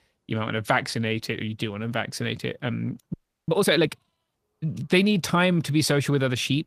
You might want to vaccinate it, or you do want to vaccinate it. Um, but also, like, they need time to be social with other